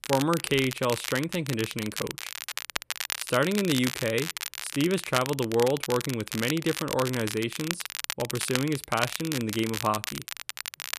former KHL strength and conditioning coach, starting in the UK. Steve has traveled the world working with many different organizations while pursuing his passion in the game of hockey.